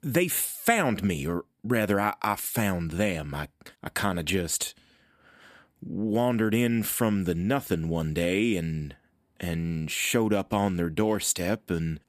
They found me, or rather, I, I found them. I, I kind of just wandered in from the nothing one day and and showed up on their doorstep and